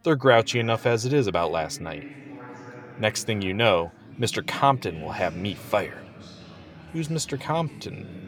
They're grouchy enough as it is about last night. Next thing you know, Mr. Compton will have me fired. Who's Mr. Compton?